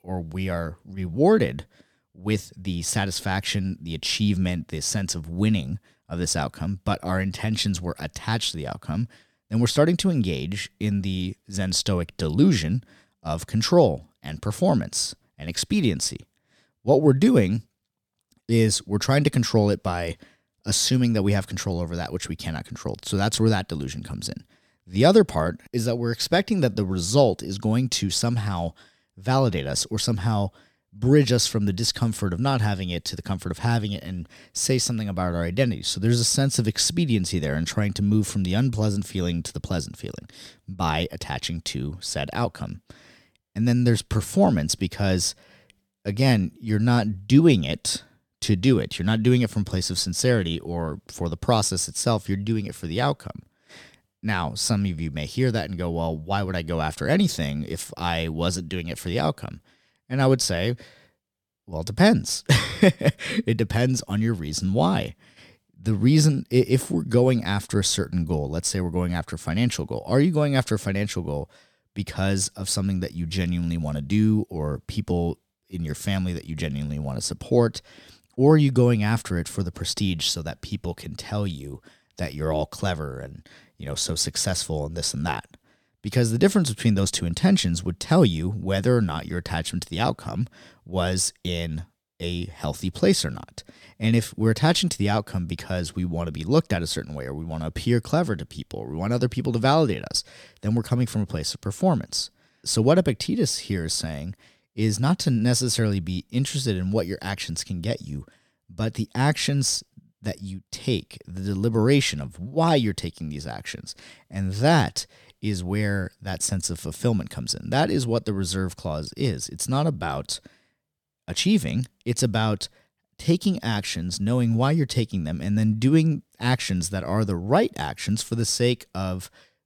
or we are rewarded with the satisfaction, the achievement, the sense of winning of this outcome, but our intentions were attached to the outcome, then we're starting to engage in the Zen Stoic delusion of control and performance and expediency. What we're doing is we're trying to control it by assuming that we have control over that which we cannot control so that's where that delusion comes in the other part is that we're expecting that the result is going to somehow validate us or somehow bridge us from the discomfort of not having it to the comfort of having it and say something about our identity so there's a sense of expediency there in trying to move from the unpleasant feeling to the pleasant feeling by attaching to said outcome and then there's performance because again you're not doing it to do it you're not doing it from place of sincerity or for the process itself you're doing it for the outcome now some of you may hear that and go well why would i go after anything if i wasn't doing it for the outcome and i would say well it depends it depends on your reason why the reason if we're going after a certain goal let's say we're going after a financial goal are you going after a financial goal because of something that you genuinely want to do or people in your family that you genuinely want to support or are you going after it for the prestige so that people can tell you that you're all clever and you know so successful and this and that? Because the difference between those two intentions would tell you whether or not your attachment to the outcome was in a healthy place or not. And if we're attaching to the outcome because we want to be looked at a certain way or we want to appear clever to people, or we want other people to validate us, then we're coming from a place of performance. So what Epictetus here is saying. Is not to necessarily be interested in what your actions can get you, but the actions that you take, the deliberation of why you're taking these actions. And that is where that sense of fulfillment comes in. That is what the reserve clause is. It's not about achieving, it's about taking actions, knowing why you're taking them, and then doing actions that are the right actions for the sake of